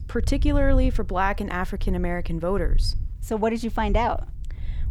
particularly for black and african american voters so what did you find out